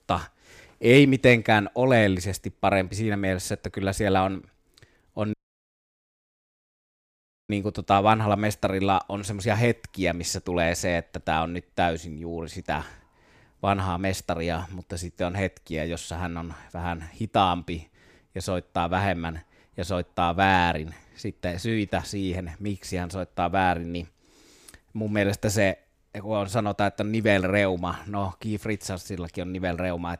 ei mitenkään oleellisesti parempi siinä mielessä, että kyllä siellä on, on niin kuin tota vanhalla mestarilla on semmoisia hetkiä, missä tulee se, että tämä on nyt täysin juuri sitä vanhaa mestaria, mutta sitten on hetkiä, jossa hän on vähän hitaampi ja soittaa vähemmän ja soittaa väärin, sitten syitä siihen, miksi hän soittaa väärin, niin mun mielestä se kun sanotaan, että on nivelreuma, no Keith Richardsillakin on nivelreuma,